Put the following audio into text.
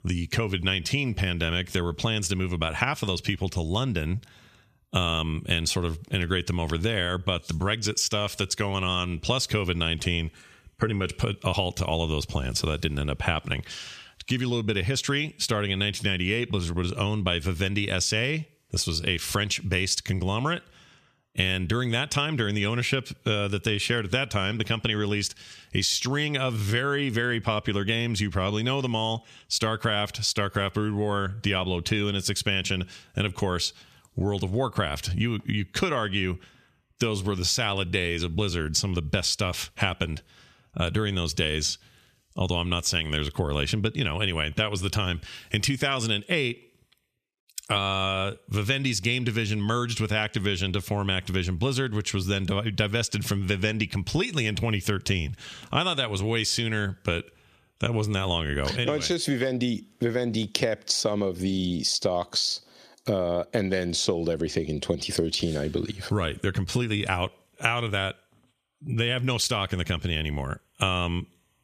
The COVID 19 pandemic, there were plans to move about half of those people to London um, and sort of integrate them over there. But the Brexit stuff that's going on plus COVID 19 pretty much put a halt to all of those plans. So that didn't end up happening. To give you a little bit of history, starting in 1998, Blizzard was, was owned by Vivendi SA. This was a French based conglomerate. And during that time, during the ownership uh, that they shared at that time, the company released a string of very, very popular games. You probably know them all. Starcraft, Starcraft Brood War, Diablo 2 and its expansion, and of course, World of Warcraft. You, you could argue those were the salad days of Blizzard. Some of the best stuff happened uh, during those days, although I'm not saying there's a correlation. But, you know, anyway, that was the time. In 2008, uh, Vivendi's game division merged with Activision to form Activision Blizzard, which was then divested from Vivendi completely in 2013. I thought that was way sooner, but that wasn't that long ago anyway. no, it's just vivendi vivendi kept some of the stocks uh, and then sold everything in 2013 i believe right they're completely out out of that they have no stock in the company anymore um,